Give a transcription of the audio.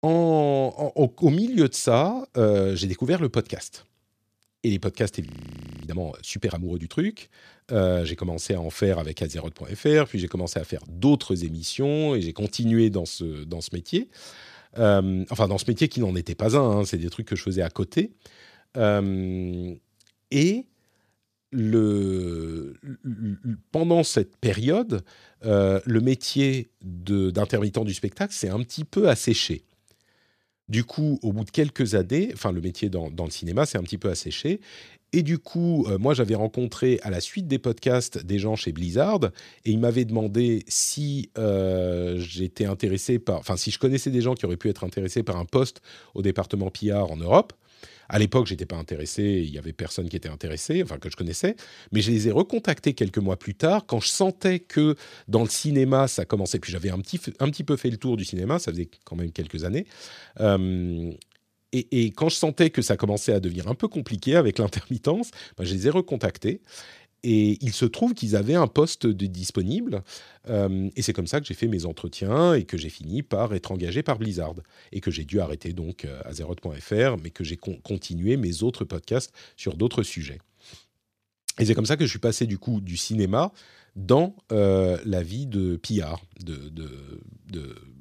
En, en, en, au milieu de ça, euh, j'ai découvert le podcast. Et les podcasts, évidemment, super amoureux du truc. Euh, j'ai commencé à en faire avec Azérode.fr, puis j'ai commencé à faire d'autres émissions et j'ai continué dans ce, dans ce métier. Euh, enfin, dans ce métier qui n'en était pas un. Hein. C'est des trucs que je faisais à côté. Euh, et le, le, pendant cette période, euh, le métier de, d'intermittent du spectacle, c'est un petit peu asséché. Du coup, au bout de quelques années, enfin, le métier dans, dans le cinéma, c'est un petit peu asséché. Et du coup, euh, moi, j'avais rencontré à la suite des podcasts des gens chez Blizzard et ils m'avaient demandé si euh, j'étais intéressé par... Enfin, si je connaissais des gens qui auraient pu être intéressés par un poste au département pillard en Europe. À l'époque, je n'étais pas intéressé, il n'y avait personne qui était intéressé, enfin que je connaissais, mais je les ai recontactés quelques mois plus tard quand je sentais que dans le cinéma ça commençait. Puis j'avais un petit, un petit peu fait le tour du cinéma, ça faisait quand même quelques années, euh, et, et quand je sentais que ça commençait à devenir un peu compliqué avec l'intermittence, ben je les ai recontactés. Et il se trouve qu'ils avaient un poste de disponible. Euh, et c'est comme ça que j'ai fait mes entretiens et que j'ai fini par être engagé par Blizzard. Et que j'ai dû arrêter donc à Zerot.fr, mais que j'ai con- continué mes autres podcasts sur d'autres sujets. Et c'est comme ça que je suis passé du coup du cinéma dans euh, la vie de PR, de, de, de